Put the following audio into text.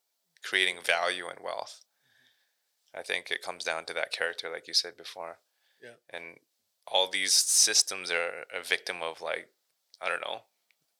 creating value and wealth mm-hmm. i think it comes down to that character like you said before yeah. And all these systems are a victim of, like, I don't know,